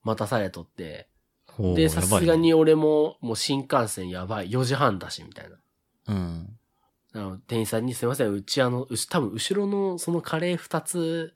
待たされとって。ほで、さすがに俺ももう新幹線やばい、うん、4時半だし、みたいな。うん。店員さんにすいません、うちあの、う多分後ろのそのカレー2つ